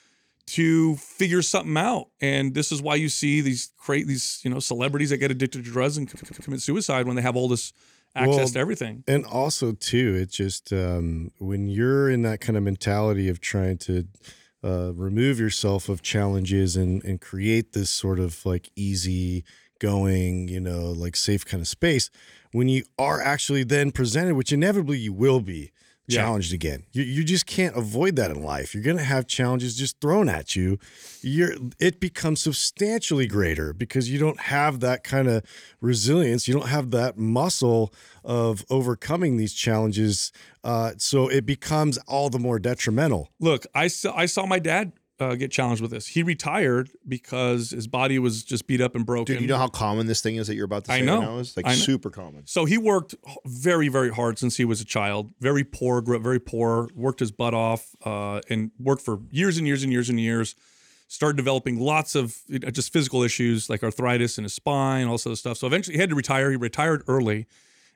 to figure something out. And this is why you see these create these you know celebrities that get addicted to drugs and commit suicide when they have all this access well, to everything and also too it's just um, when you're in that kind of mentality of trying to uh, remove yourself of challenges and, and create this sort of like easy going you know like safe kind of space when you are actually then presented which inevitably you will be yeah. challenged again. You, you just can't avoid that in life. You're going to have challenges just thrown at you. You're, it becomes substantially greater because you don't have that kind of resilience. You don't have that muscle of overcoming these challenges. Uh, so it becomes all the more detrimental. Look, I saw, I saw my dad. Uh, get challenged with this. He retired because his body was just beat up and broken. Dude, you know how common this thing is that you're about to say. I know, now is? like I know. super common. So he worked very, very hard since he was a child. Very poor, grew up very poor, worked his butt off, uh, and worked for years and years and years and years. Started developing lots of you know, just physical issues like arthritis in his spine and all this sort of stuff. So eventually, he had to retire. He retired early,